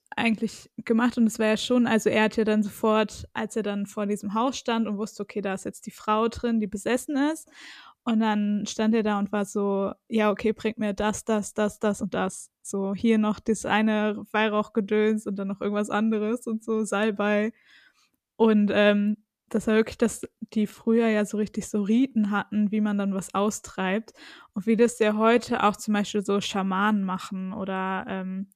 eigentlich gemacht? Und es war ja schon, also er hat ja dann sofort, als er dann vor diesem Haus stand und wusste, okay, da ist jetzt die Frau drin, die besessen ist. Und dann stand er da und war so, ja, okay, bringt mir das, das, das, das und das. So hier noch das eine Weihrauchgedöns und dann noch irgendwas anderes und so Salbei. Und, ähm, das er wirklich, dass die früher ja so richtig so Riten hatten, wie man dann was austreibt und wie das ja heute auch zum Beispiel so Schamanen machen oder ähm,